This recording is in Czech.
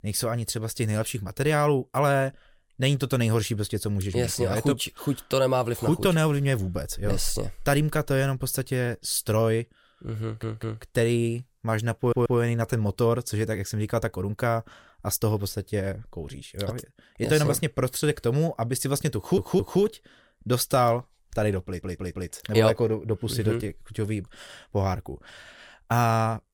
nejsou ani třeba z těch nejlepších materiálů, ale... Není to to nejhorší, co můžeš Jasně, mít. Jasně, chuť, chuť to nemá vliv. Chuť na Chuť to neovlivňuje vůbec. Jo. Jasně. Ta rýmka to je jenom v podstatě stroj, mm-hmm. který máš napojený na ten motor, což je, tak jak jsem říkal, ta korunka, a z toho v podstatě kouříš. Jo. Je to Jasně. jenom vlastně prostředek k tomu, abys si vlastně tu chuť dostal tady do plit, nebo jo. jako do do, pusy mm-hmm. do těch chuťových pohárků. A